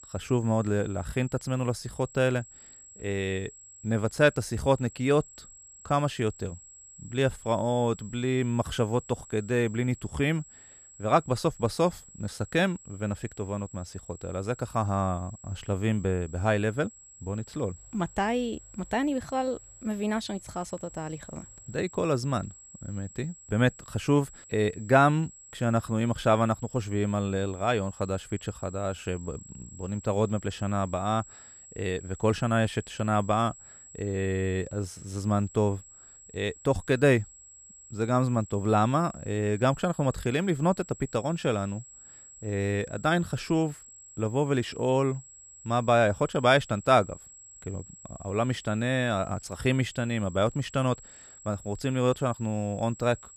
חשוב מאוד להכין את עצמנו לשיחות האלה. נבצע את השיחות נקיות כמה שיותר, בלי הפרעות, בלי מחשבות תוך כדי, בלי ניתוחים, ורק בסוף בסוף נסכם ונפיק תובענות מהשיחות האלה. זה ככה השלבים ב-high ב- level, בואו נצלול. מתי, מתי אני בכלל מבינה שאני צריכה לעשות את התהליך הזה? די כל הזמן. באמת, היא. באמת חשוב, גם כשאנחנו, אם עכשיו אנחנו חושבים על, על רעיון חדש, ויצ'ר חדש, בונים את הרודמפ לשנה הבאה, וכל שנה יש את שנה הבאה, אז זה זמן טוב. תוך כדי, זה גם זמן טוב. למה? גם כשאנחנו מתחילים לבנות את הפתרון שלנו, עדיין חשוב לבוא ולשאול מה הבעיה, יכול להיות שהבעיה השתנתה אגב, כאילו, העולם משתנה, הצרכים משתנים, הבעיות משתנות. ואנחנו רוצים לראות שאנחנו on track